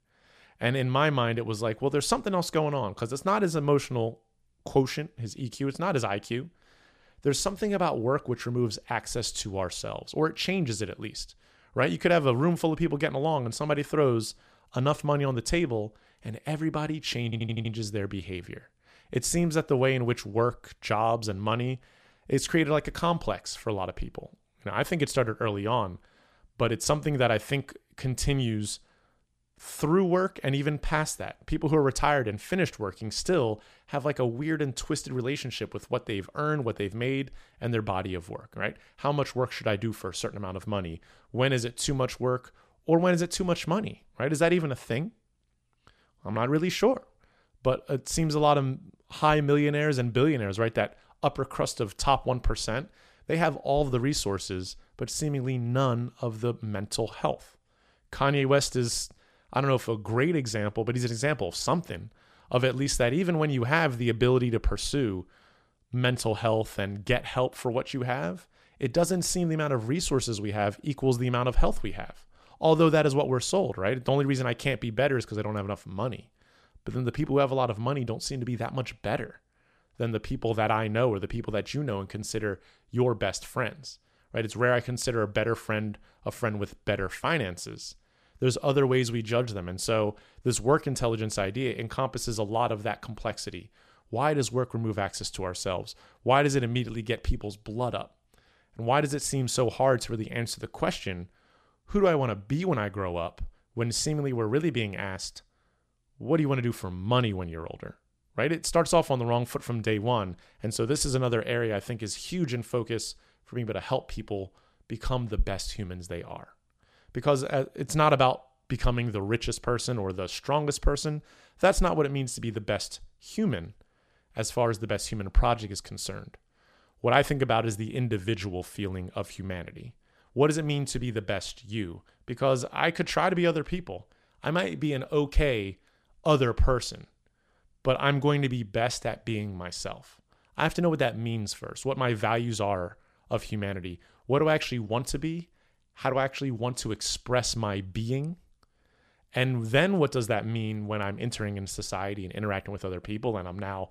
and in my mind, it was like, well, there's something else going on because it's not his emotional quotient, his EQ. It's not his IQ. There's something about work which removes access to ourselves, or it changes it at least, right? You could have a room full of people getting along, and somebody throws enough money on the table, and everybody changes their behavior. It seems that the way in which work, jobs, and money, it's created like a complex for a lot of people. Now, I think it started early on, but it's something that I think continues. Through work and even past that, people who are retired and finished working still have like a weird and twisted relationship with what they've earned, what they've made, and their body of work, right? How much work should I do for a certain amount of money? When is it too much work or when is it too much money, right? Is that even a thing? I'm not really sure, but it seems a lot of high millionaires and billionaires, right? That upper crust of top 1%, they have all of the resources, but seemingly none of the mental health. Kanye West is. I don't know if a great example, but he's an example of something of at least that even when you have the ability to pursue mental health and get help for what you have, it doesn't seem the amount of resources we have equals the amount of health we have. Although that is what we're sold, right? The only reason I can't be better is because I don't have enough money. But then the people who have a lot of money don't seem to be that much better than the people that I know or the people that you know and consider your best friends, right? It's rare I consider a better friend a friend with better finances. There's other ways we judge them. And so, this work intelligence idea encompasses a lot of that complexity. Why does work remove access to ourselves? Why does it immediately get people's blood up? And why does it seem so hard to really answer the question, who do I want to be when I grow up? When seemingly we're really being asked, what do you want to do for money when you're older? Right? It starts off on the wrong foot from day one. And so, this is another area I think is huge in focus for being able to help people become the best humans they are. Because it's not about becoming the richest person or the strongest person. That's not what it means to be the best human as far as the best human project is concerned. What I think about is the individual feeling of humanity. What does it mean to be the best you? Because I could try to be other people. I might be an okay other person, but I'm going to be best at being myself. I have to know what that means first, what my values are of humanity. What do I actually want to be? how do i actually want to express my being and then what does that mean when i'm entering in society and interacting with other people and i'm now